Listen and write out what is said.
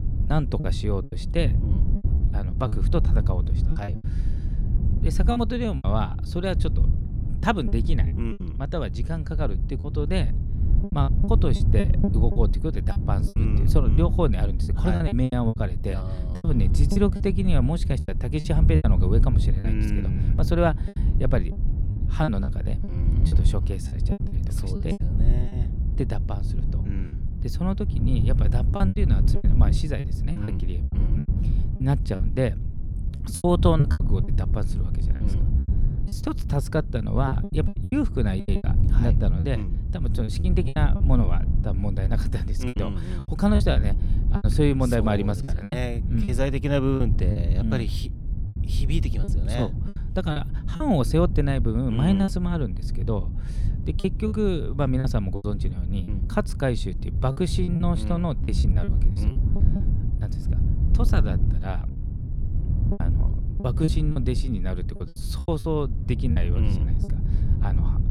何とかしようとして、うん、あの幕府と戦おうとした、はいで坂本龍馬はそれはちょっと多分できない、うん、または時間かかるっていうことでまあ孤として動こうということで脱藩するっていう、うん、その両方にあるんです、はい、これがね明暗分かれて多分ね実力的にはもしかしたら武市半平太の方が上かもしれないんですけど、うん、まあそれはやっぱり藩の中でちょっと処刑されちゃったりとかして、うん、で脱藩するとその時にやっぱり脱藩っていうのは罪は、まあ、死罪ですねはっきり言えばに、うんうん、なっちゃうんで。相当なな覚悟でで脱すするわけじゃないですか、うん、一つ助かったのはやっぱ裕福な家が、はい、だったので、うん、多分ちょっと資金的なものは問題なかったんですけど、うんうん、他の人はねあのそういう問題もありますからね,ね、うん、経済的な部分ってやっぱりひ、うん、響いてきますよねそうだから藩を背負ってない部分、うん、マイナスもあるんですけどで結局、まあ、皆さんもご存知のように、うん、勝海舟っていう幕臣の人の弟子になるわけですよ、うんうん、なんですか土佐だったらあの爆心の弟子になるってことは想像できないわけじゃないですか反